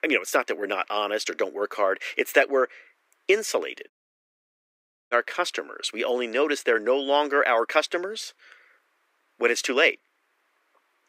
you know it's not that we're not honest or don't work hard. It's that we're insulated meeting our customers. We only notice they're no longer our customers when it's too late